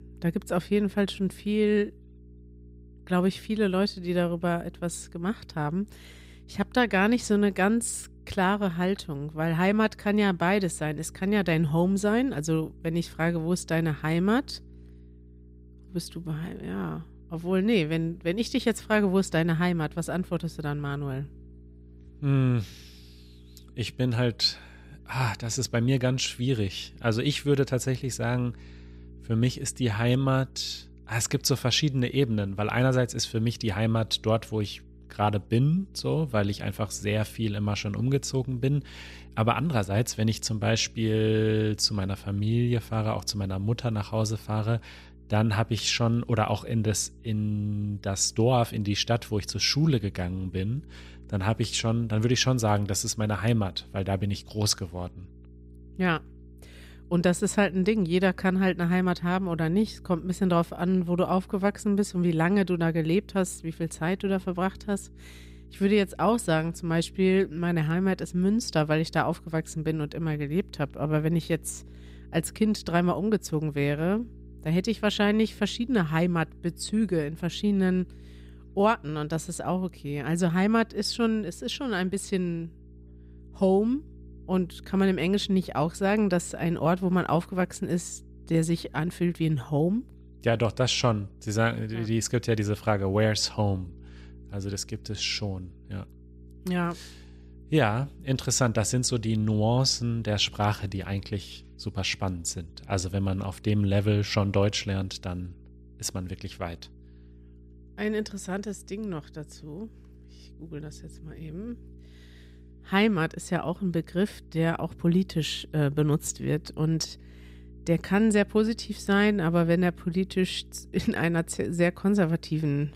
Da gibt es auf jeden Fall schon viel, glaube ich, viele Leute, die darüber etwas gemacht haben. Ich habe da gar nicht so eine ganz klare Haltung, weil Heimat kann ja beides sein. Es kann ja dein Home sein. Also wenn ich frage, wo ist deine Heimat? Wo bist du bei Heimat? Ja. Obwohl, nee, wenn, wenn ich dich jetzt frage, wo ist deine Heimat, was antwortest du dann, Manuel? Ich bin halt, ah, das ist bei mir ganz schwierig. Also ich würde tatsächlich sagen, für mich ist die Heimat, ach, es gibt so verschiedene Ebenen, weil einerseits ist für mich die Heimat dort, wo ich gerade bin, so, weil ich einfach sehr viel immer schon umgezogen bin. Aber andererseits, wenn ich zum Beispiel zu meiner Familie fahre, auch zu meiner Mutter nach Hause fahre, dann habe ich schon, oder auch in das, in das Dorf, in die Stadt, wo ich zur Schule gegangen bin, dann habe ich schon, dann würde ich schon sagen, das ist meine Heimat, weil da bin ich groß geworden. Ja, und das ist halt ein Ding. Jeder kann halt eine Heimat haben oder nicht. Es kommt ein bisschen darauf an, wo du aufgewachsen bist und wie lange du da gelebt hast, wie viel Zeit du da verbracht hast. Ich würde jetzt auch sagen, zum Beispiel, meine Heimat ist Münster, weil ich da aufgewachsen bin und immer gelebt habe. Aber wenn ich jetzt als Kind dreimal umgezogen wäre … Da hätte ich wahrscheinlich verschiedene Heimatbezüge in verschiedenen Orten und das ist auch okay. Also Heimat ist schon, es ist schon ein bisschen Home und kann man im Englischen nicht auch sagen, dass ein Ort, wo man aufgewachsen ist, der sich anfühlt wie ein Home? Ja, doch, das schon. Sie sagen, ja. es gibt ja diese Frage, where's home? Also das gibt es schon, ja. Ja. Ja, interessant, das sind so die Nuancen der Sprache, die eigentlich … Super spannend sind. Also, wenn man auf dem Level schon Deutsch lernt, dann ist man wirklich weit. Ein interessantes Ding noch dazu. Ich google das jetzt mal eben. Heimat ist ja auch ein Begriff, der auch politisch äh, benutzt wird. Und der kann sehr positiv sein, aber wenn er politisch in einer sehr konservativen